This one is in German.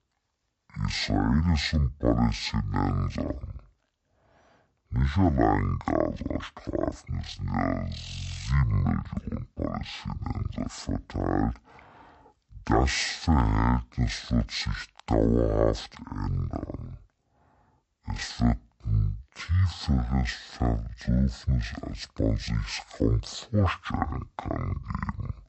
Israelis und Palästinensern nicht allein Gazastreifen, es sind ja sieben Millionen Palästinenser verteilt, das Verhältnis wird sich dauerhaft ändern. Es wird ein tieferes Verdürfnis, als man sich es kaum vorstellen kann geben.